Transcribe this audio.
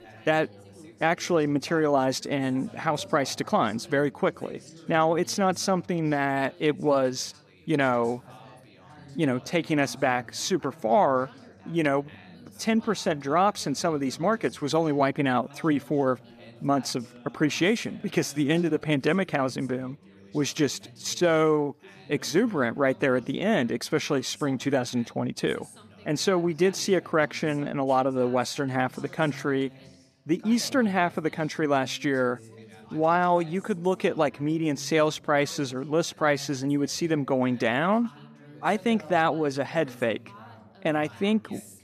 that actually materialized in house price declines very quickly. Now, it's not something that it was, you know, you know, taking us back super far. You know, ten percent drops in some of these markets was only wiping out three, four months of appreciation because the end of the pandemic housing boom was just so exuberant right there at the end, especially spring two thousand twenty two and so we did see a correction in a lot of the western half of the country. The eastern half of the country last year, while you could look at like median sales prices or list prices and you would see them going down, I think that was a head fake and I think